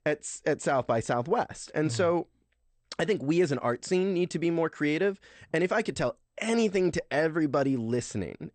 at, at south by southwest and mm-hmm. so i think we as an art scene need to be more creative and if i could tell Anything to everybody listening,